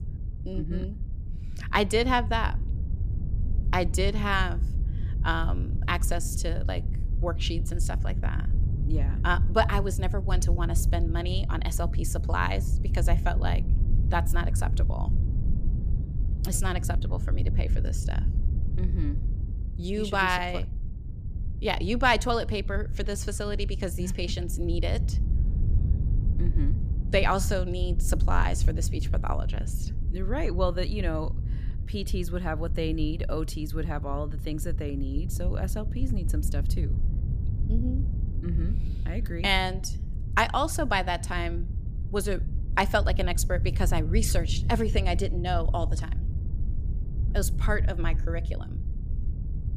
Mm-hmm. i did have that i did have um, access to like worksheets and stuff like that yeah uh, but i was never one to want to spend money on slp supplies because i felt like that's not acceptable it's not acceptable for me to pay for this stuff hmm you, you buy yeah, you buy toilet paper for this facility because these patients need it. Mm-hmm. They also need supplies for the speech pathologist. You're right. Well, the, you know, PTs would have what they need. OTs would have all of the things that they need. So SLPs need some stuff too. Mm-hmm. Mm-hmm. I agree. And I also by that time was a – I felt like an expert because I researched everything I didn't know all the time. It was part of my curriculum.